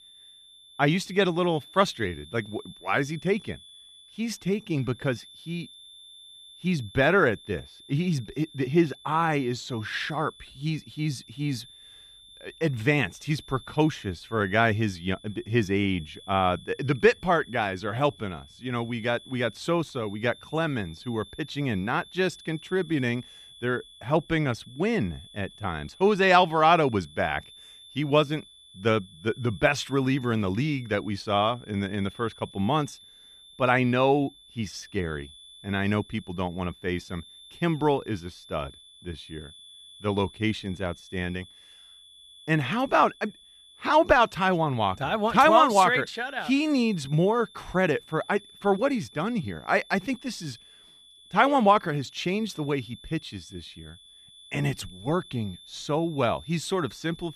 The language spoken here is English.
I used to get a little frustrated. Like, wh- why is he taking? He's taking because he. He's better at this. He's, his eye is so sharp. He's, he's, he's advanced. He's precocious for a guy his, young, his age. Uh, the, the bit part guys are helping us. You know, we got, we got Sosa. We got Clemens who are pitching in, not just contributing. They're helping us win at times. Jose Alvarado was back. He wasn't the, the, the best reliever in the league that we saw in the, in the first couple months. But I know he's scary and i know people don't want to face him kimbrel is a stud this year the location's outstanding and how about how about taiwan walker taiwan, taiwan walker straight, he needs more credit for I, for what he's done here i i think this is taiwan walker has changed the way he pitches this year and it's working so well he's sort of